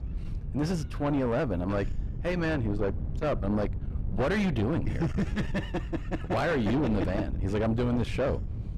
and this is 2011 I'm like hey man he was like what's up I'm like. What are you doing here? Why are you in the van? He's like, I'm doing this show.